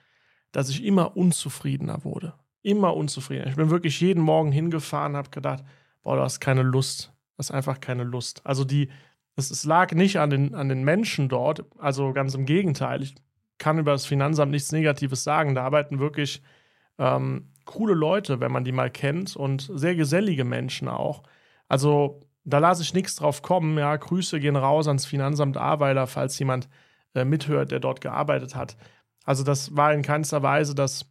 dass ich immer unzufriedener wurde. Immer unzufriedener. Ich bin wirklich jeden Morgen hingefahren und habe gedacht: Boah, du hast keine Lust. Das ist einfach keine Lust. Also, die, es, es lag nicht an den, an den Menschen dort. Also ganz im Gegenteil, ich kann über das Finanzamt nichts Negatives sagen. Da arbeiten wirklich ähm, coole Leute, wenn man die mal kennt und sehr gesellige Menschen auch. Also, da las ich nichts drauf kommen. Ja. Grüße gehen raus ans Finanzamt Aweiler, falls jemand äh, mithört, der dort gearbeitet hat. Also, das war in keinster Weise das,